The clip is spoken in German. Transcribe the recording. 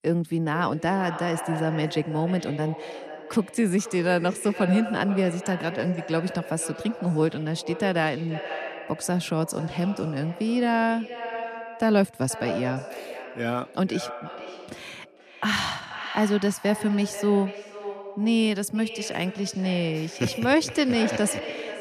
irgendwie nah. Und da, da ist dieser Magic Moment und dann guckt sie sich den da noch so von hinten an, wie er sich da gerade irgendwie, glaube ich, noch was zu trinken holt. Und dann steht er da in Boxershorts und Hemd und irgendwie da, da läuft was bei ihr. Ja. Und ich, ach, also das wäre für mich so, Nee, das möchte ich eigentlich nicht. Ich möchte nicht, dass,